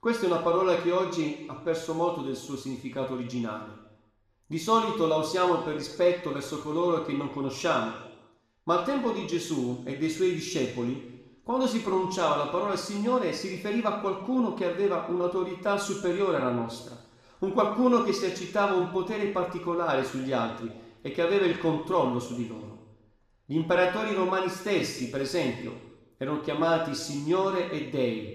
Questa è una parola che oggi ha perso molto del suo significato originale. Di solito la usiamo per rispetto verso coloro che non conosciamo, ma al tempo di Gesù e dei suoi discepoli, quando si pronunciava la parola Signore si riferiva a qualcuno che aveva un'autorità superiore alla nostra, un qualcuno che esercitava un potere particolare sugli altri e che aveva il controllo su di loro. Gli imperatori romani stessi, per esempio erano chiamati Signore e Dei,